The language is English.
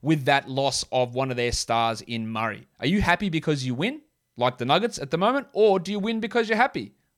with that loss of one of their stars in Murray. Are you happy because you win, like the Nuggets at the moment, or do you win because you're happy,